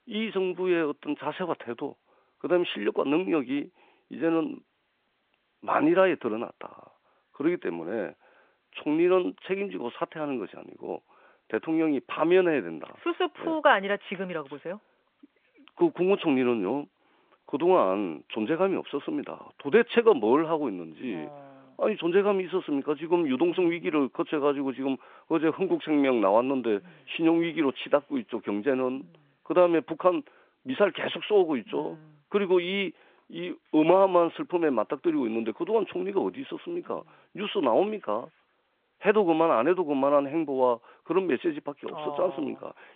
이 정부의 어떤 자세와 태도, 그 다음에 실력과 능력이 이제는 만일화에 드러났다. 그렇기 때문에 총리는 책임지고 사퇴하는 것이 아니고 대통령이 파면해야 된다. 수습 후가 예. 아니라 지금이라고 보세요? 그 국무총리는요 그 동안 존재감이 없었습니다. 도대체가 뭘 하고 있는지 어... 아니 존재감이 있었습니까? 지금 유동성 위기를 거쳐가지고 지금 어제 흥국생명 나왔는데 음... 신용 위기로 치닫고 있죠. 경제는 음... 그 다음에 북한 미사일 계속 쏘고 있죠. 음... 그리고 이이 이 어마어마한 슬픔에 맞닥뜨리고 있는데 그 동안 총리가 어디 있었습니까? 음... 뉴스 나옵니까? 해도 그만 안 해도 그만한 행보와 그런 메시지밖에 없었지 어. 않습니까?